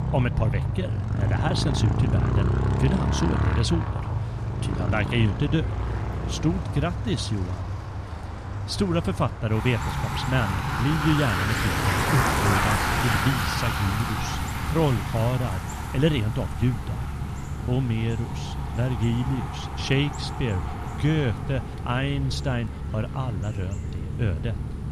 Om ett par veckor, när det här sänds ut till världen, fyller han således år. Ty han verkar ju inte dö. Stort grattis Johan. Stora författare och vetenskapsmän blir ju gärna med tiden upphöjda till visa gurus, trollkarar eller rent av gudar. Homerus, Vergilius, Shakespeare, Goethe, Einstein har alla rönt det ödet.